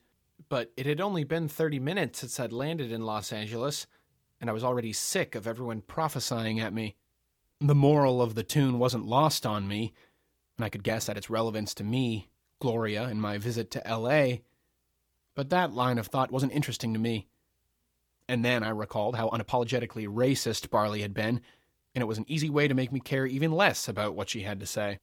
but it had only been 30 minutes since I'd landed in Los Angeles, and I was already sick of everyone prophesying at me. The moral of the tune wasn't lost on me, and I could guess at its relevance to me, Gloria, and my visit to L.A., but that line of thought wasn't interesting to me. And then I recalled how unapologetically racist Barley had been, and it was an easy way to make me care even less about what she had to say.